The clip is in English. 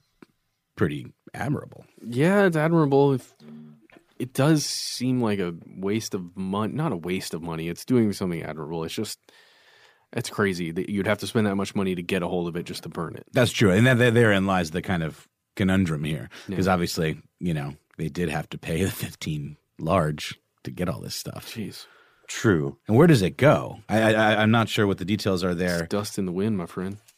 pretty admirable yeah it's admirable if- it does seem like a waste of money. Not a waste of money. It's doing something admirable. It's just, it's crazy that you'd have to spend that much money to get a hold of it just to burn it. That's true, and that lies the kind of conundrum here, because yeah. obviously, you know, they did have to pay the fifteen large to get all this stuff. Jeez, true. And where does it go? I- I- I'm not sure what the details are there. It's dust in the wind, my friend.